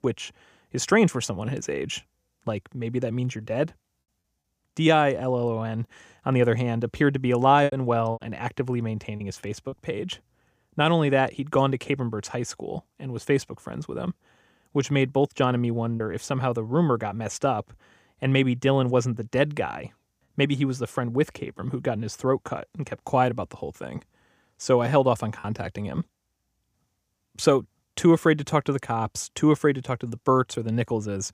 which is strange for someone his age. Like, maybe that means you're dead? D I L L O N, on the other hand, appeared to be alive and well and actively maintaining his Facebook page. Not only that, he'd gone to Cabram Burt's high school and was Facebook friends with him, which made both John and me wonder if somehow the rumor got messed up and maybe Dylan wasn't the dead guy. Maybe he was the friend with Cabram who'd gotten his throat cut and kept quiet about the whole thing. So I held off on contacting him. So, too afraid to talk to the cops, too afraid to talk to the Burt's or the Nichols's,